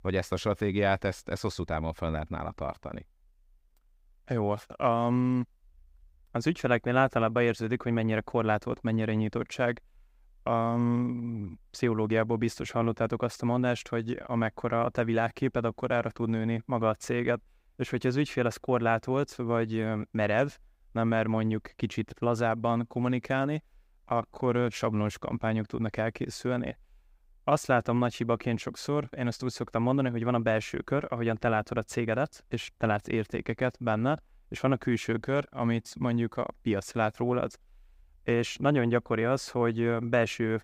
hogy ezt a stratégiát, ezt, ezt távon föl lehet nála tartani? Jó. Um, az ügyfeleknél általában érződik, hogy mennyire korlátolt, mennyire nyitottság. Um, pszichológiából biztos hallottátok azt a mondást, hogy amekkora a te világképed, akkor erre tud nőni maga a céged. És hogyha az ügyfél az korlátolt vagy merev, nem mert mondjuk kicsit lazábban kommunikálni, akkor sablonos kampányok tudnak elkészülni. Azt látom nagy hibaként sokszor, én ezt úgy szoktam mondani, hogy van a belső kör, ahogyan találod a cégedet és találsz értékeket benne, és van a külső kör, amit mondjuk a piac lát rólad. És nagyon gyakori az, hogy belső